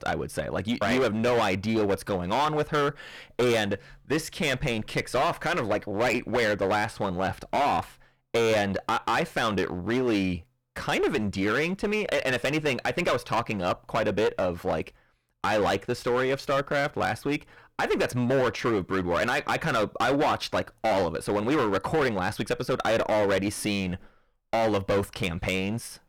I would say. Like, you, right. you have no idea what's going on with her. And this campaign kicks off kind of like right where the last one left off. And I, I found it really kind of endearing to me and if anything I think I was talking up quite a bit of like I like the story of starcraft last week I think that's more true of brood war and I I kind of I watched like all of it so when we were recording last week's episode I had already seen all of both campaigns